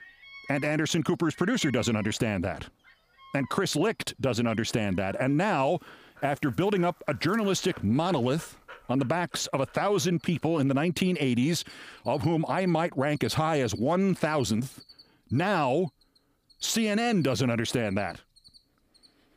And Anderson Cooper's producer doesn't understand that. And Chris Licht doesn't understand that. And now, after building up a journalistic monolith on the backs of a thousand people in the 1980s, of whom I might rank as high as one thousandth, now CNN doesn't understand that.